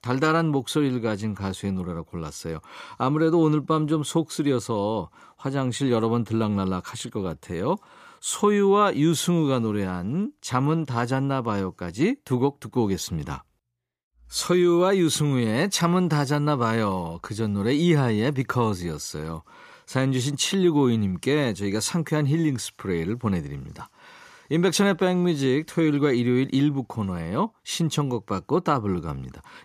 달달한 목소리를 가진 가수의 노래로 골랐어요. 아무래도 오늘 밤좀속 쓰려서 화장실 여러 번 들락날락 하실 것 같아요. 소유와 유승우가 노래한 잠은 다 잤나봐요까지 두곡 듣고 오겠습니다. 소유와 유승우의 잠은 다 잤나봐요 그전 노래 이하이의 Because였어요. 사연 주신 7652님께 저희가 상쾌한 힐링 스프레이를 보내드립니다. 인백천의 백뮤직 토요일과 일요일 일부 코너예요 신청곡 받고 따블러갑니다.